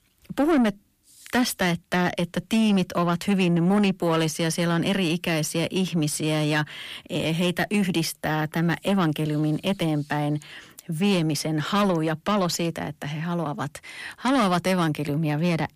puhuimme – tästä että että tiimit ovat hyvin monipuolisia, siellä on eri ikäisiä ihmisiä ja heitä yhdistää tämä evankeliumin eteenpäin viemisen halu ja palo siitä, että he haluavat haluavat evankeliumia viedä